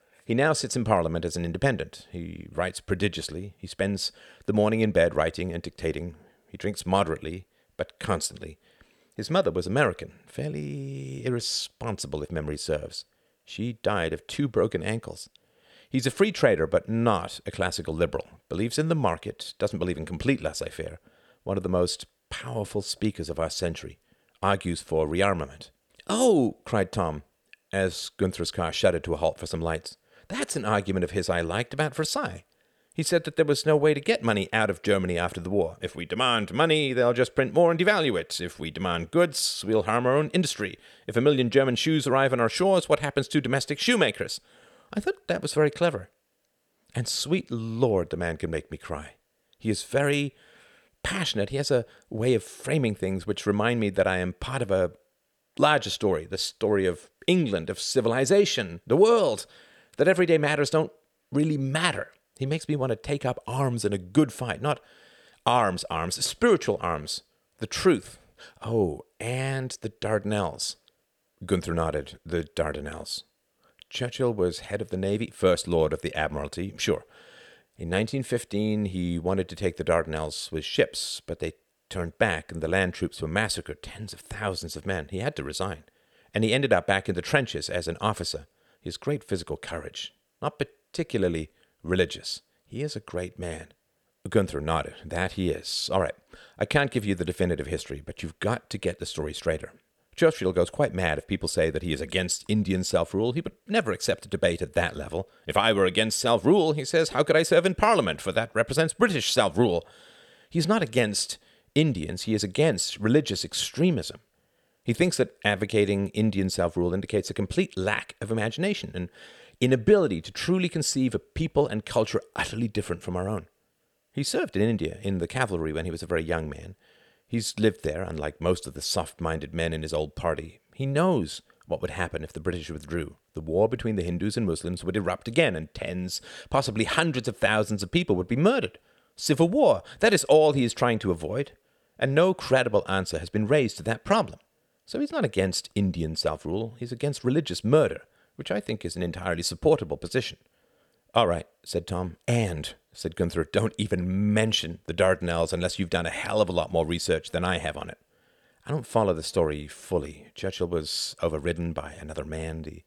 He now sits in Parliament as an independent. He writes prodigiously. He spends the morning in bed writing and dictating. He drinks moderately, but constantly. His mother was American, fairly irresponsible, if memory serves. She died of two broken ankles. He's a free trader, but not a classical liberal. Believes in the market, doesn't believe in complete laissez faire. One of the most powerful speakers of our century. Argues for rearmament. Oh, cried Tom, as Gunther's car shuddered to a halt for some lights. That's an argument of his I liked about Versailles. He said that there was no way to get money out of Germany after the war. If we demand money, they'll just print more and devalue it. If we demand goods, we'll harm our own industry. If a million German shoes arrive on our shores, what happens to domestic shoemakers? I thought that was very clever. And sweet lord, the man can make me cry. He is very passionate. He has a way of framing things which remind me that I am part of a larger story the story of England, of civilization, the world, that everyday matters don't really matter. He makes me want to take up arms in a good fight not arms arms spiritual arms the truth oh and the Dardanelles Gunther nodded the Dardanelles Churchill was head of the navy first lord of the admiralty I'm sure in 1915 he wanted to take the Dardanelles with ships but they turned back and the land troops were massacred tens of thousands of men he had to resign and he ended up back in the trenches as an officer his great physical courage not particularly Religious. He is a great man. Gunther nodded. That he is. All right. I can't give you the definitive history, but you've got to get the story straighter. Churchill goes quite mad if people say that he is against Indian self rule. He would never accept a debate at that level. If I were against self rule, he says, how could I serve in Parliament? For that represents British self rule. He's not against Indians. He is against religious extremism. He thinks that advocating Indian self rule indicates a complete lack of imagination. And Inability to truly conceive a people and culture utterly different from our own. He served in India in the cavalry when he was a very young man. He's lived there, unlike most of the soft minded men in his old party. He knows what would happen if the British withdrew. The war between the Hindus and Muslims would erupt again, and tens, possibly hundreds of thousands of people would be murdered. Civil war, that is all he is trying to avoid. And no credible answer has been raised to that problem. So he's not against Indian self rule, he's against religious murder. Which I think is an entirely supportable position. All right, said Tom. And, said Gunther, don't even mention the Dardanelles unless you've done a hell of a lot more research than I have on it. I don't follow the story fully. Churchill was overridden by another man. The